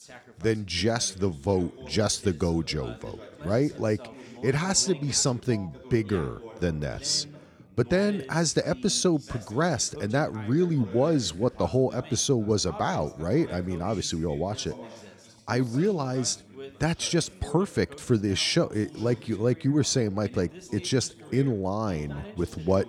than just the vote, just the Gojo vote, right? Like, it has to be something bigger than this. But then, as the episode progressed, and that really was what the whole episode was about, right? I mean, obviously, we all watch it. I realized that's just perfect for this show. It, like you, like you were saying, Mike. Like it's just in line with what